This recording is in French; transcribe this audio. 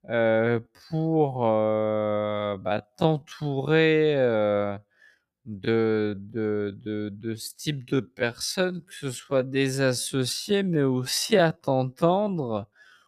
pour euh, bah, t'entourer euh, de, de, de ce type de personnes, que ce soit des associés, mais aussi à t'entendre.